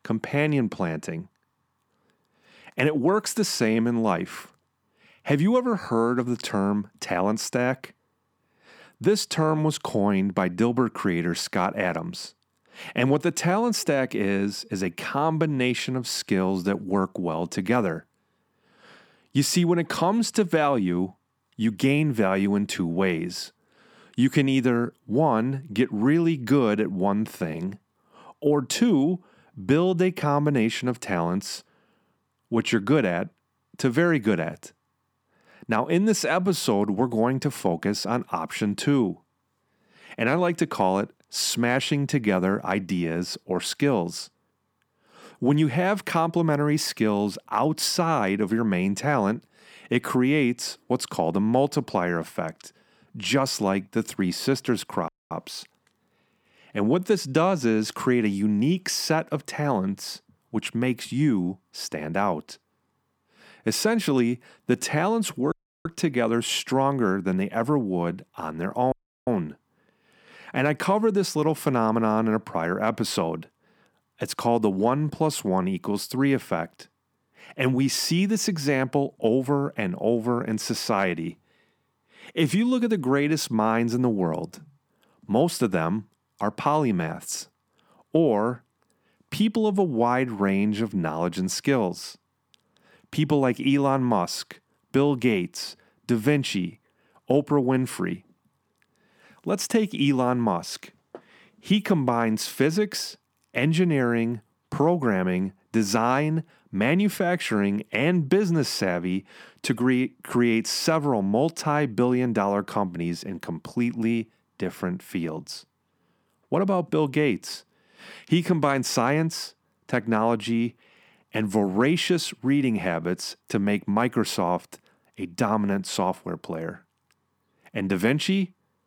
companion planting. And it works the same in life. Have you ever heard of the term talent stack? This term was coined by Dilbert creator Scott Adams. And what the talent stack is is a combination of skills that work well together. You see when it comes to value, you gain value in two ways. You can either one, get really good at one thing, or two, build a combination of talents what you're good at to very good at. Now, in this episode, we're going to focus on option two. And I like to call it smashing together ideas or skills. When you have complementary skills outside of your main talent, it creates what's called a multiplier effect, just like the three sisters crops. And what this does is create a unique set of talents which makes you stand out. Essentially, the talents work together stronger than they ever would on their own. And I covered this little phenomenon in a prior episode. It's called the 1 plus 1 equals 3 effect. And we see this example over and over in society. If you look at the greatest minds in the world, most of them are polymaths, or people of a wide range of knowledge and skills. People like Elon Musk, Bill Gates, Da Vinci, Oprah Winfrey. Let's take Elon Musk. He combines physics, engineering, programming, design, manufacturing, and business savvy to cre- create several multi billion dollar companies in completely different fields. What about Bill Gates? He combines science, technology, and voracious reading habits to make Microsoft a dominant software player. And Da Vinci,